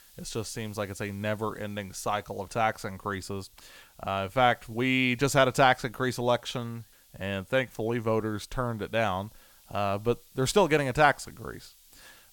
It just seems like it's a never-ending cycle of tax increases. Uh, in fact, we just had a tax increase election, and thankfully voters turned it down. Uh, but they're still getting a tax increase, uh,